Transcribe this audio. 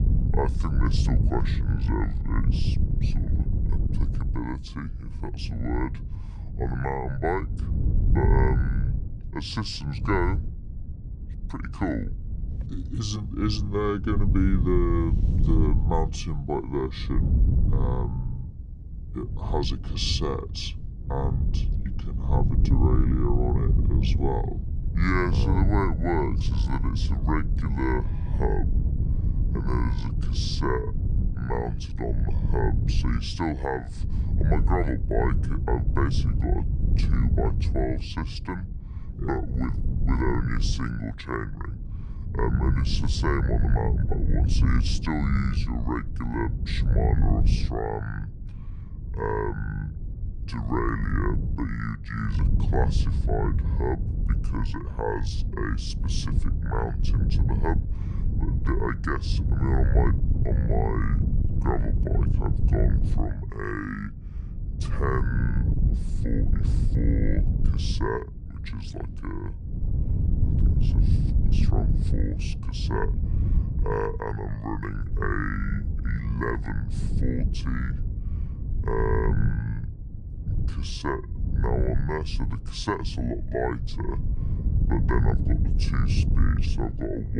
i think there's still questions of its sort of applicability if that's a word on a mountain bike but um as systems go it's pretty cool isn't isn't there going to be the the mountain bike version um it has a cassette, and you can have a derailleur on it as well. Yeah, um, so the way it works is that it's a regular hub, and there's a cassette mounted on the hub. So you still have on my gravel bike, I've basically got a two by twelve system, yeah. but with, with only a single chainring, um, and it's the same on the mountain bike one. So you'd still use your regular Shimano or SRAM um, derailleur, but you'd use a classified hub because it has a specific mount into the hub. But the, I guess I mean on my on my gravel bike, I've gone from a 1044 cassette, which is like a, I think it's a, a strong Force cassette, uh, and I'm running a 1140 um, cassette now on there. So the cassette's a lot lighter, but then I've got the two speed, so I've got a